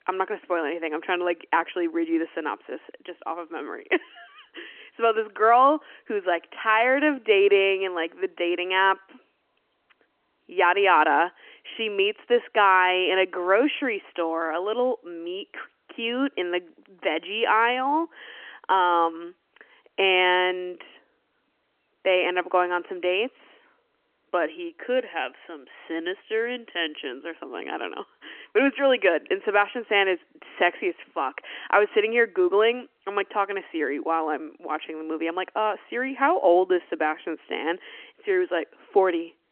i'm not gonna spoil anything i'm trying to like actually read you the synopsis just off of memory it's about this girl who's like tired of dating and like the dating app yada yada she meets this guy in a grocery store a little meat cute in the veggie aisle um, and they end up going on some dates. But he could have some sinister intentions or something. I don't know. But it was really good. And Sebastian Stan is sexy as fuck. I was sitting here Googling. I'm like talking to Siri while I'm watching the movie. I'm like, uh, Siri, how old is Sebastian Stan? And Siri was like, 40.